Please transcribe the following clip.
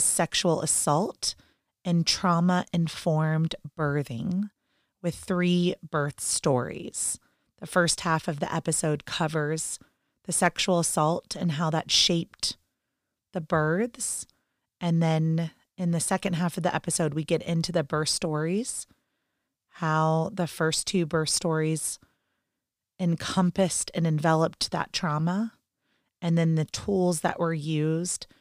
sexual assault and trauma informed birthing with three birth stories. The first half of the episode covers the sexual assault and how that shaped the births. And then in the second half of the episode, we get into the birth stories. How the first two birth stories encompassed and enveloped that trauma, and then the tools that were used